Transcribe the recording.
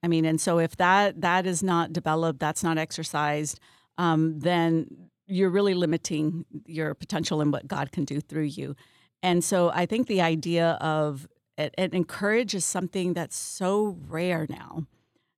I mean, and so if that that is not developed, that's not exercised, um, then you're really limiting your potential and what God can do through you. And so I think the idea of it and courage is something that's so rare now